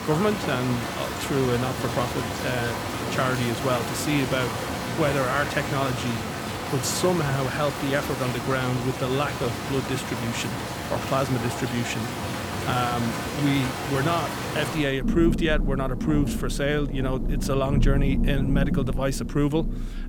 government and uh, through a not-for-profit uh, charity as well to see about whether our technology could somehow help the effort on the ground with the lack of blood distribution or plasma distribution. Um, we were not fda approved yet. we're not approved for sale. you know, it's a long journey in medical device approval,